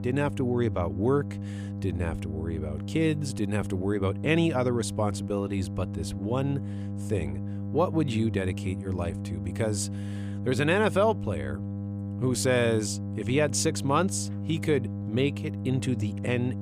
didn't have to worry about work, didn't have to worry about kids, didn't have to worry about any other responsibilities but this one thing, what would you dedicate your life to? Because there's an NFL player who says if he had six months, he could make it into the